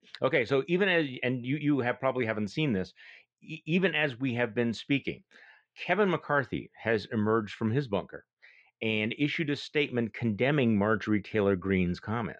Okay, so even as and you you have probably haven't seen this, e- even as we have been speaking, Kevin McCarthy has emerged from his bunker and issued a statement condemning Marjorie Taylor Greene's